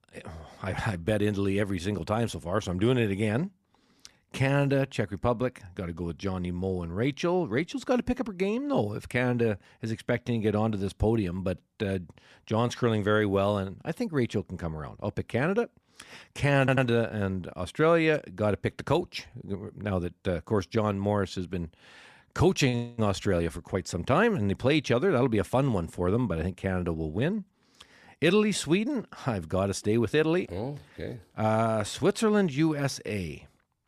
I bet Italy every single time so far, so I'm doing it again. Canada, Czech Republic, got to go with Johnny Moe and Rachel. Rachel's got to pick up her game, though, if Canada is expecting to get onto this podium, but uh, John's curling very well, and I think Rachel can come around. I'll pick Canada. Canada and Australia got to pick the coach. Now that, uh, of course, John Morris has been coaching Australia for quite some time, and they play each other, that'll be a fun one for them, but I think Canada will win. Italy Sweden I've got to stay with Italy. Oh, okay. Uh, Switzerland USA.